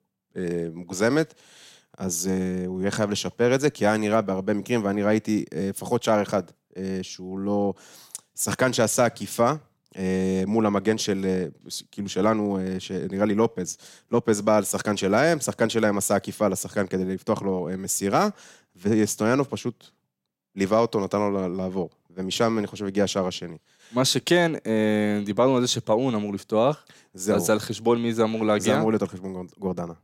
מוגזמת, אז הוא יהיה חייב לשפר את זה, כי היה נראה בהרבה מקרים, ואני ראיתי לפחות שער אחד, שהוא לא... שחקן שעשה עקיפה אה, מול המגן של, אה, כאילו שלנו, אה, שנראה לי לופז. לופז בא על שחקן שלהם, שחקן שלהם עשה עקיפה על השחקן כדי לפתוח לו מסירה, וסטויאנוב פשוט ליווה אותו, נתן לו לעבור. ומשם, אני חושב, הגיע השער השני. מה שכן, אה, דיברנו על זה שפאון אמור לפתוח. זהו. אז זה על חשבון מי זה אמור להגיע? זה אמור להיות על חשבון גור... גורדנה.